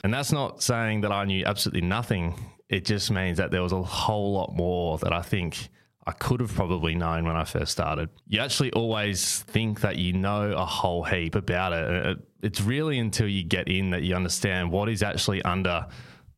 And that's not saying that I knew absolutely nothing, it just means that there was a whole lot more that I think I could have probably known when I first started. You actually always think that you know a whole heap about it. It's really until you get in that you understand what is actually under